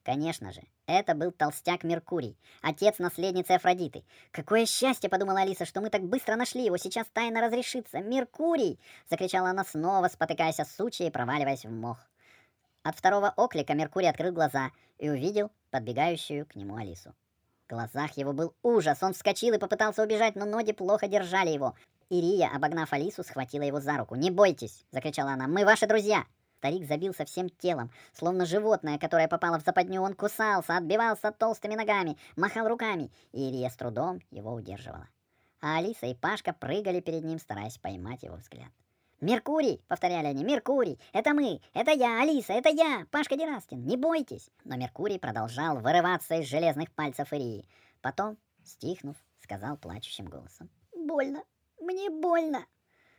Конечно же, это был толстяк Меркурий, отец наследницы Афродиты. — Какое счастье, — подумала Алиса, — что мы так быстро нашли его, сейчас тайно разрешится. — Меркурий! — закричала она, снова спотыкаясь о сучья и проваливаясь в мох. От второго оклика Меркурий открыл глаза и увидел подбегающую к нему Алису. В глазах его был ужас. Он вскочил и попытался убежать, но ноги плохо держали его. Ирия, обогнав Алису, схватила его за руку. «Не бойтесь!» — закричала она. «Мы ваши друзья!» Старик забился всем телом, словно животное, которое попало в западню. Он кусался, отбивался толстыми ногами, махал руками, и Ирия с трудом его удерживала а Алиса и Пашка прыгали перед ним, стараясь поймать его взгляд. «Меркурий!» — повторяли они. «Меркурий! Это мы! Это я, Алиса! Это я, Пашка Дерастин! Не бойтесь!» Но Меркурий продолжал вырываться из железных пальцев Ирии. Потом, стихнув, сказал плачущим голосом. «Больно! Мне больно!»